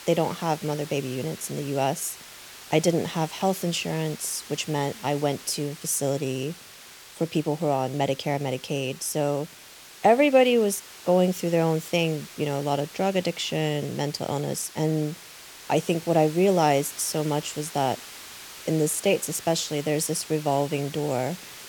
They don't have mother baby units in the US. I didn't have health insurance, which meant I went to a facility for people who are on Medicare, Medicaid. So everybody was going through their own thing, you know, a lot of drug addiction, mental illness. And I think what I realized so much was that in the states especially there's this revolving door